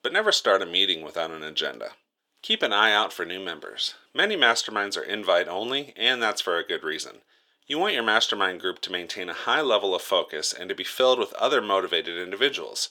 but never start a meeting without an agenda. Keep an eye out for new members. Many masterminds are invite only, and that's for a good reason. You want your mastermind group to maintain a high level of focus and to be filled with other motivated individuals.